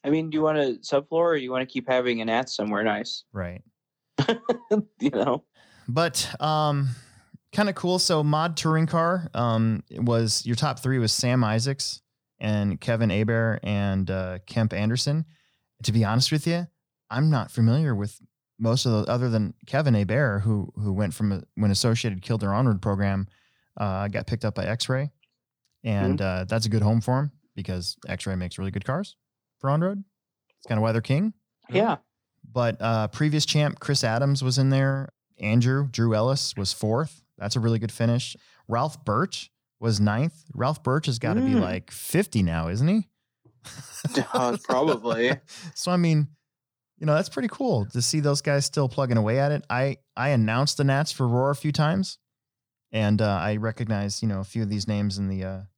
I mean, do you want a subfloor or do you want to keep having an at somewhere nice? Right. you know. But um kind of cool. So mod touring car um, it was your top three was Sam Isaacs and Kevin Aber and uh, Kemp Anderson. To be honest with you, I'm not familiar with. Most of the other than Kevin A. Bear, who who went from a, when Associated Killed their On Road program, uh, got picked up by X Ray. And mm-hmm. uh, that's a good home for him because X Ray makes really good cars for On Road. It's kind of weather king. Yeah. But uh, previous champ, Chris Adams, was in there. Andrew, Drew Ellis was fourth. That's a really good finish. Ralph Birch was ninth. Ralph Birch has got to mm. be like 50 now, isn't he? uh, probably. so, I mean, you know that's pretty cool to see those guys still plugging away at it. I I announced the Nats for Roar a few times, and uh, I recognize you know a few of these names in the uh,